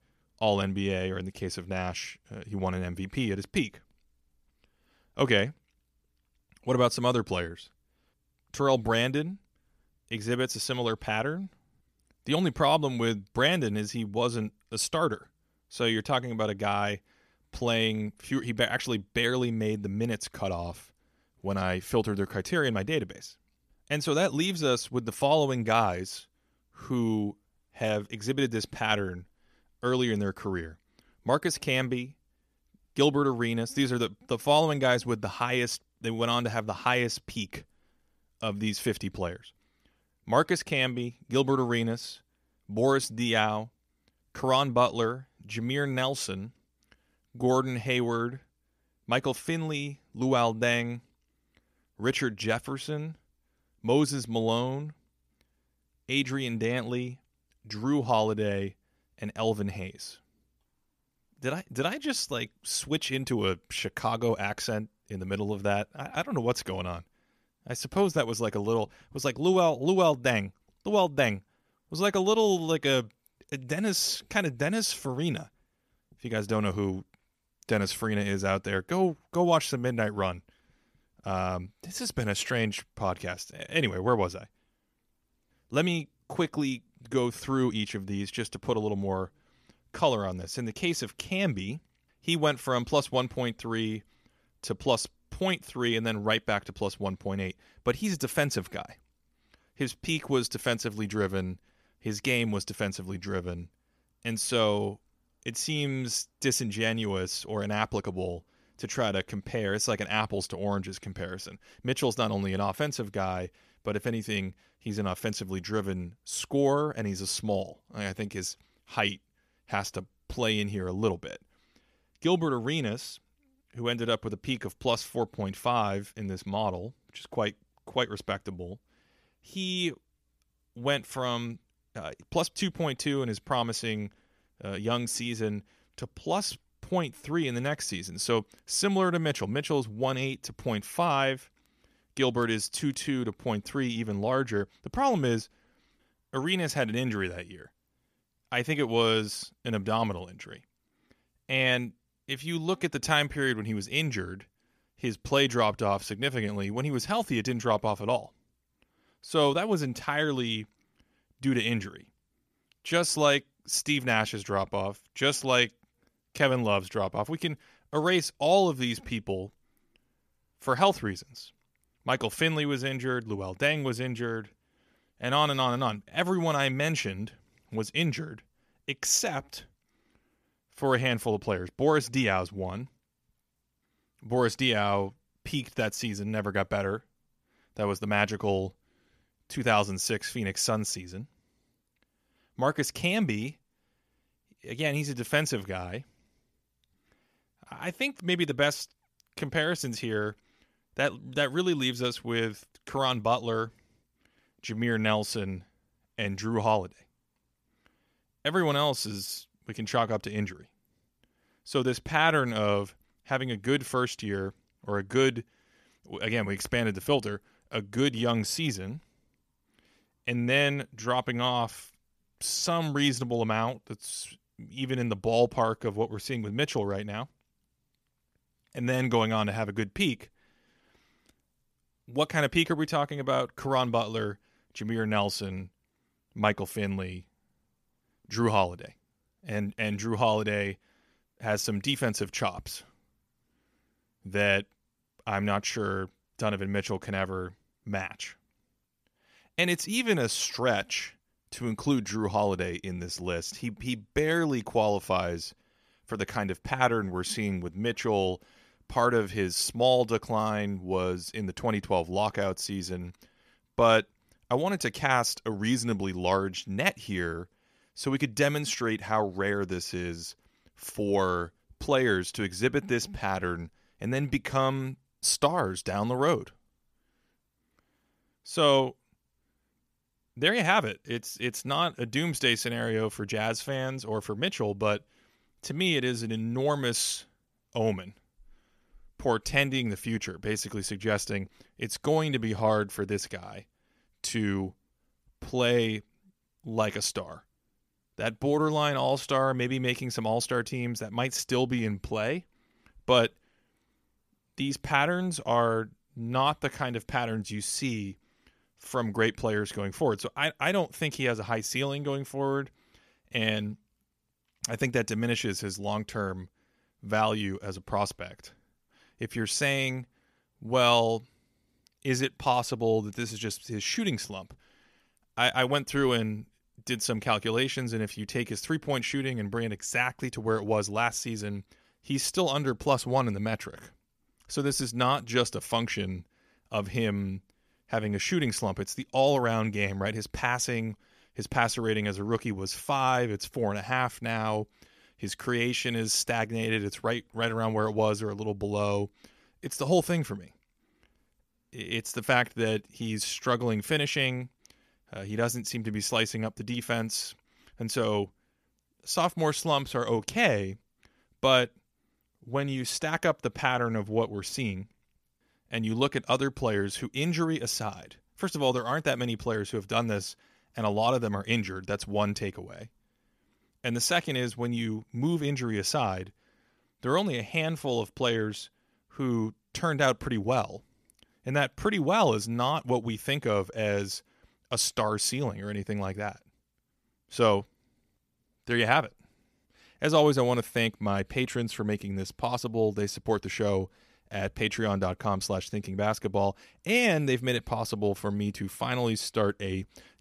all NBA or in the case of Nash, uh, he won an MVP at his peak. Okay. What about some other players? Terrell Brandon exhibits a similar pattern. The only problem with Brandon is he wasn't a starter. So you're talking about a guy playing, few, he ba- actually barely made the minutes cut off when I filtered their criteria in my database. And so that leaves us with the following guys who have exhibited this pattern earlier in their career Marcus Camby, Gilbert Arenas. These are the, the following guys with the highest, they went on to have the highest peak of these 50 players. Marcus Camby, Gilbert Arenas, Boris Diao, Karan Butler, Jameer Nelson, Gordon Hayward, Michael Finley, Luau Deng, Richard Jefferson, Moses Malone, Adrian Dantley, Drew Holiday, and Elvin Hayes. Did I, did I just like switch into a Chicago accent in the middle of that? I, I don't know what's going on. I suppose that was like a little. It was like Luell, Luell Deng, Luell Deng. It was like a little like a, a Dennis kind of Dennis Farina. If you guys don't know who Dennis Farina is out there, go go watch the Midnight Run. Um, this has been a strange podcast. Anyway, where was I? Let me quickly go through each of these just to put a little more color on this. In the case of Camby, he went from plus one point three to plus point three and then right back to plus one point eight. But he's a defensive guy. His peak was defensively driven. His game was defensively driven. And so it seems disingenuous or inapplicable to try to compare. It's like an apples to oranges comparison. Mitchell's not only an offensive guy, but if anything, he's an offensively driven scorer and he's a small. I think his height has to play in here a little bit. Gilbert Arenas who ended up with a peak of plus 4.5 in this model, which is quite quite respectable. He went from uh, plus 2.2 in his promising uh, young season to plus 0. 0.3 in the next season. So similar to Mitchell. Mitchell's 1.8 to 0. 0.5. Gilbert is 2.2 to 0. 0.3, even larger. The problem is, Arenas had an injury that year. I think it was an abdominal injury. And. If you look at the time period when he was injured, his play dropped off significantly. When he was healthy, it didn't drop off at all. So that was entirely due to injury, just like Steve Nash's drop off, just like Kevin Love's drop off. We can erase all of these people for health reasons. Michael Finley was injured. Luol Deng was injured, and on and on and on. Everyone I mentioned was injured, except. For a handful of players, Boris Diaz won. Boris Diaw peaked that season, never got better. That was the magical 2006 Phoenix Sun season. Marcus Camby, again, he's a defensive guy. I think maybe the best comparisons here that that really leaves us with Karan Butler, Jameer Nelson, and Drew Holiday. Everyone else is. We can chalk up to injury. So, this pattern of having a good first year or a good, again, we expanded the filter, a good young season, and then dropping off some reasonable amount that's even in the ballpark of what we're seeing with Mitchell right now, and then going on to have a good peak. What kind of peak are we talking about? Karan Butler, Jameer Nelson, Michael Finley, Drew Holiday. And, and Drew Holiday has some defensive chops that I'm not sure Donovan Mitchell can ever match. And it's even a stretch to include Drew Holiday in this list. He, he barely qualifies for the kind of pattern we're seeing with Mitchell. Part of his small decline was in the 2012 lockout season. But I wanted to cast a reasonably large net here. So, we could demonstrate how rare this is for players to exhibit this pattern and then become stars down the road. So, there you have it. It's, it's not a doomsday scenario for Jazz fans or for Mitchell, but to me, it is an enormous omen portending the future, basically suggesting it's going to be hard for this guy to play like a star. That borderline all star, maybe making some all star teams that might still be in play. But these patterns are not the kind of patterns you see from great players going forward. So I, I don't think he has a high ceiling going forward. And I think that diminishes his long term value as a prospect. If you're saying, well, is it possible that this is just his shooting slump? I, I went through and did some calculations and if you take his three-point shooting and bring it exactly to where it was last season he's still under plus one in the metric so this is not just a function of him having a shooting slump it's the all-around game right his passing his passer rating as a rookie was five it's four and a half now his creation is stagnated it's right right around where it was or a little below it's the whole thing for me it's the fact that he's struggling finishing uh, he doesn't seem to be slicing up the defense. And so sophomore slumps are okay. But when you stack up the pattern of what we're seeing and you look at other players who injury aside, first of all, there aren't that many players who have done this and a lot of them are injured. That's one takeaway. And the second is when you move injury aside, there are only a handful of players who turned out pretty well. And that pretty well is not what we think of as. A star ceiling or anything like that. So, there you have it. As always, I want to thank my patrons for making this possible. They support the show at Patreon.com/slash/ThinkingBasketball, and they've made it possible for me to finally start a